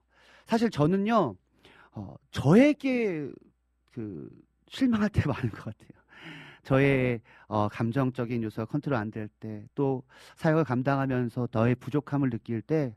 사실 저는요, 어, 저에게 그, 실망할 때 많은 것 같아요. 저의, 어, 감정적인 요소가 컨트롤 안될 때, 또, 사역을 감당하면서 너의 부족함을 느낄 때,